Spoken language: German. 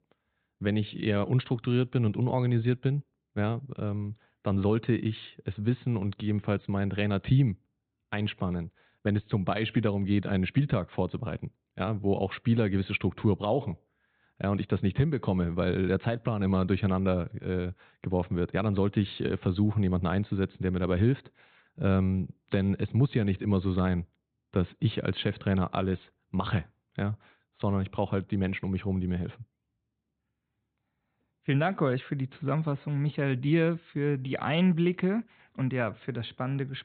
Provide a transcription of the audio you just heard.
Wenn ich eher unstrukturiert bin und unorganisiert bin, ja, ähm, dann sollte ich es wissen und gegebenenfalls mein Trainerteam einspannen. Wenn es zum Beispiel darum geht, einen Spieltag vorzubereiten, ja, wo auch Spieler gewisse Struktur brauchen, ja, und ich das nicht hinbekomme, weil der Zeitplan immer durcheinander äh, geworfen wird, ja, dann sollte ich äh, versuchen, jemanden einzusetzen, der mir dabei hilft, ähm, denn es muss ja nicht immer so sein, dass ich als Cheftrainer alles mache, ja, sondern ich brauche halt die Menschen um mich herum, die mir helfen. Vielen Dank euch für die Zusammenfassung. Michael, dir für die Einblicke und ja, für das spannende